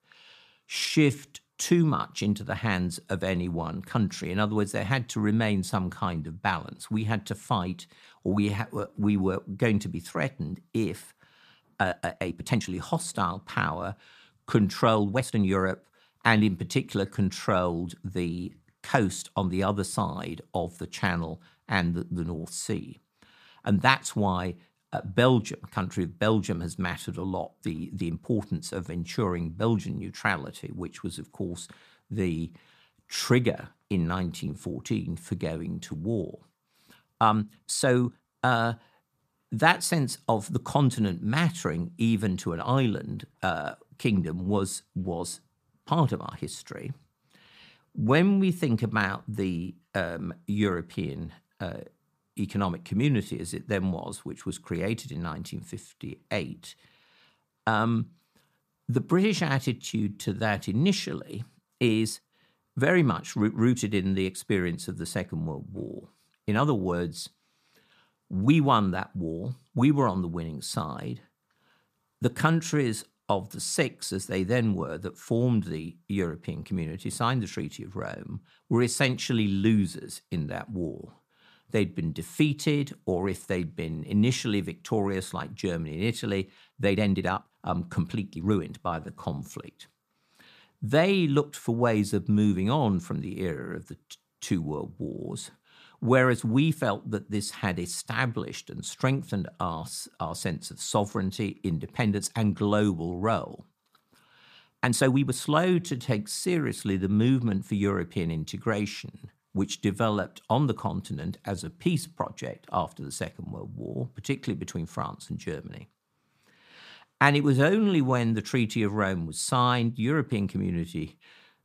shift too much into the hands of any one country in other words there had to remain some kind of balance we had to fight or we ha- we were going to be threatened if uh, a potentially hostile power controlled Western Europe and in particular controlled the coast on the other side of the channel and the, the North Sea and that's why, Belgium, country of Belgium, has mattered a lot. The, the importance of ensuring Belgian neutrality, which was, of course, the trigger in 1914 for going to war. Um, so, uh, that sense of the continent mattering, even to an island uh, kingdom, was, was part of our history. When we think about the um, European uh, Economic community as it then was, which was created in 1958. Um, the British attitude to that initially is very much rooted in the experience of the Second World War. In other words, we won that war, we were on the winning side. The countries of the six, as they then were, that formed the European Community, signed the Treaty of Rome, were essentially losers in that war. They'd been defeated, or if they'd been initially victorious, like Germany and Italy, they'd ended up um, completely ruined by the conflict. They looked for ways of moving on from the era of the two world wars, whereas we felt that this had established and strengthened our, our sense of sovereignty, independence, and global role. And so we were slow to take seriously the movement for European integration which developed on the continent as a peace project after the second world war, particularly between france and germany. and it was only when the treaty of rome was signed, european community